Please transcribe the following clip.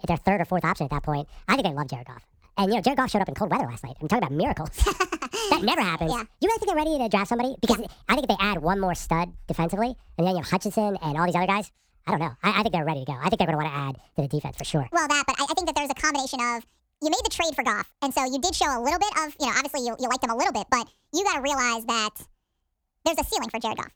at their third or fourth option at that point. I think they love Jared Goff. And you know, Jared Goff showed up in cold weather last night. I mean, talking about miracles. that never happens. Yeah. Do you really think they're ready to draft somebody? Because yeah. I think if they add one more stud defensively, and then you have Hutchinson and all these other guys, I don't know. I, I think they're ready to go. I think they're gonna to want to add to the defense for sure. Well that, but I, I think that there's a combination of you made the trade for Goff, and so you did show a little bit of you know. Obviously, you you liked him a little bit, but you got to realize that there's a ceiling for Jared Goff.